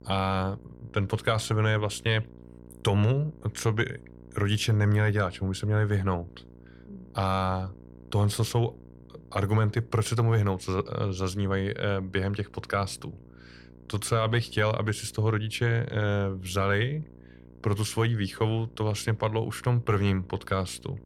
A ten podcast se věnuje vlastně tomu, co by rodiče neměli dělat, čemu by se měli vyhnout. A tohle, jsou argumenty, proč se tomu vyhnout, co zaznívají během těch podcastů to, co já bych chtěl, aby si z toho rodiče vzali pro tu svoji výchovu, to vlastně padlo už v tom prvním podcastu.